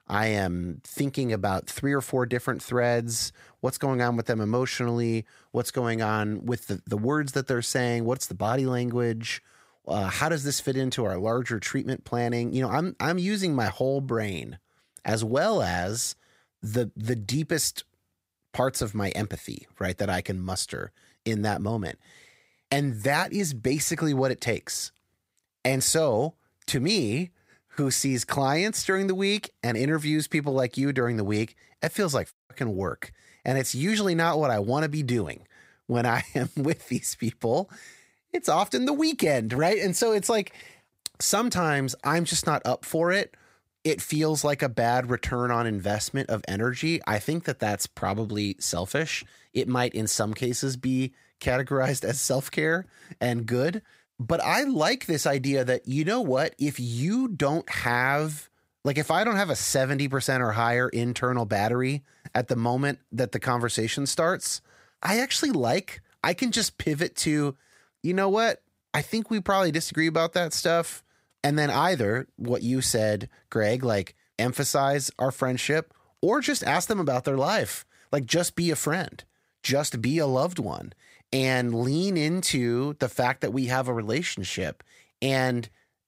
I am thinking about three or four different threads. What's going on with them emotionally? What's going on with the, the words that they're saying? What's the body language? Uh, how does this fit into our larger treatment planning? You know, I'm I'm using my whole brain, as well as the the deepest parts of my empathy, right? That I can muster in that moment, and that is basically what it takes. And so, to me who sees clients during the week and interviews people like you during the week. It feels like fucking work and it's usually not what I want to be doing. When I am with these people, it's often the weekend, right? And so it's like sometimes I'm just not up for it. It feels like a bad return on investment of energy. I think that that's probably selfish. It might in some cases be categorized as self-care and good. But I like this idea that, you know what, if you don't have, like if I don't have a 70% or higher internal battery at the moment that the conversation starts, I actually like, I can just pivot to, you know what, I think we probably disagree about that stuff. And then either what you said, Greg, like emphasize our friendship or just ask them about their life, like just be a friend, just be a loved one. And lean into the fact that we have a relationship. And